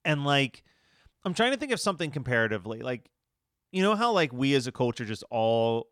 and like i'm trying to think of something comparatively like you know how like we as a culture just all